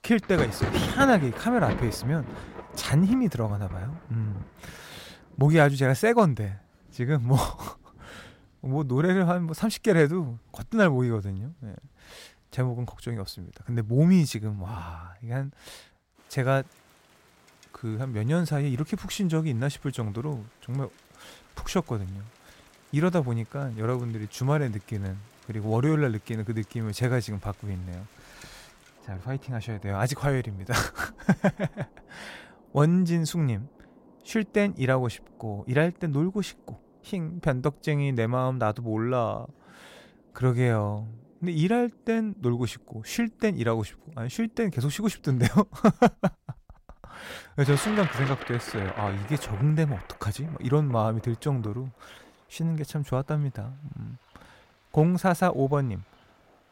때가 있어요. 희한하게 카메라 앞에 있으면 잔 힘이 들어가나 봐요. 음. 목이 아주 제가 새 건데, 지금 뭐. 뭐, 노래를 한 뭐, 3 0개를해도 거뜬 날 모이거든요. 예. 제목은 걱정이 없습니다. 근데 몸이 지금, 와, 이 제가 그한몇년 사이에 이렇게 푹신 적이 있나 싶을 정도로 정말 푹 쉬었거든요. 이러다 보니까 여러분들이 주말에 느끼는, 그리고 월요일 날 느끼는 그 느낌을 제가 지금 받고 있네요. 자, 화이팅 하셔야 돼요. 아직 화요일입니다. 원진숙님, 쉴땐 일하고 싶고, 일할 땐 놀고 싶고, 힘 변덕쟁이 내 마음 나도 몰라 그러게요 근데 일할 땐 놀고 싶고 쉴땐 일하고 싶고 아니 쉴땐 계속 쉬고 싶던데요 그래서 순간 그 생각도 했어요 아 이게 적응되면 어떡하지 이런 마음이 들 정도로 쉬는게 참 좋았답니다 음. 0445번 님